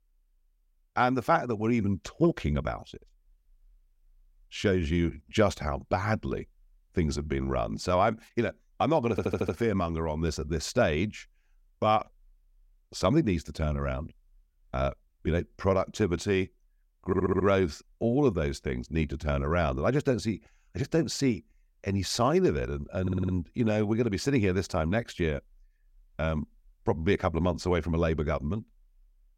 and the fact that we're even talking about it shows you just how badly things have been run. So I'm, you know, I'm not going to fearmonger on this at this stage, but something needs to turn around. Uh, you know, productivity, growth, all of those things need to turn around, and I just don't see, I just don't see any sign of it. And, and you know, we're going to be sitting here this time next year, um, probably a couple of months away from a Labour government.